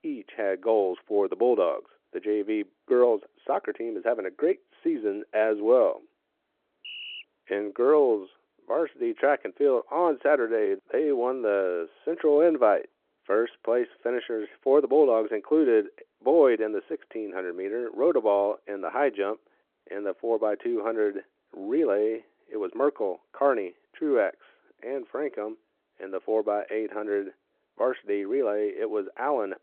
each had goals for the Bulldogs. The JV girls soccer team is having a great season as well. And girls. Varsity track and field on Saturday they won the Central Invite. First place finishers for the Bulldogs included Boyd in the 1600 meter, ball in the high jump, in the 4x200 relay. It was Merkel, Carney, truex and frankham In the 4x800 varsity relay, it was Allen,